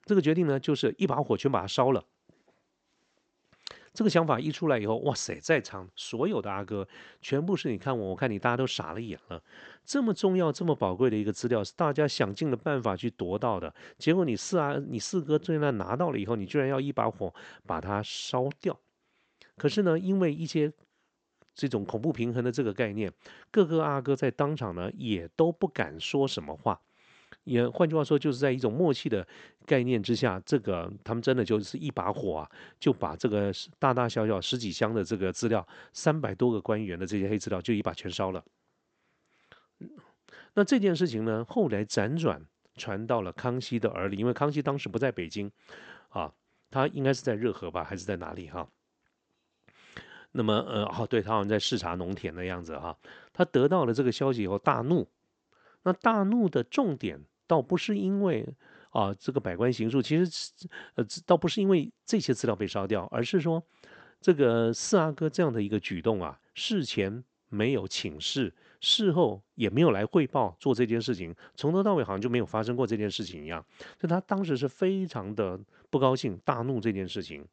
这个决定呢就是一把火全把它烧了。这个想法一出来以后，哇塞，在场所有的阿哥全部是你看我，我看你，大家都傻了眼了。这么重要、这么宝贵的一个资料，是大家想尽了办法去夺到的，结果你四阿、啊、你四哥最那拿到了以后，你居然要一把火把它烧掉。可是呢，因为一些这种恐怖平衡的这个概念，各个阿哥在当场呢也都不敢说什么话。也换句话说，就是在一种默契的概念之下，这个他们真的就是一把火啊，就把这个大大小小十几箱的这个资料，三百多个官员的这些黑资料，就一把全烧了。那这件事情呢，后来辗转传到了康熙的耳里，因为康熙当时不在北京啊，他应该是在热河吧，还是在哪里哈？那么，呃，哦，对，他好像在视察农田的样子哈、啊。他得到了这个消息以后大怒，那大怒的重点。倒不是因为啊、呃，这个百官行述，其实呃，倒不是因为这些资料被烧掉，而是说这个四阿哥这样的一个举动啊，事前没有请示，事后也没有来汇报做这件事情，从头到尾好像就没有发生过这件事情一样。所以他当时是非常的不高兴、大怒这件事情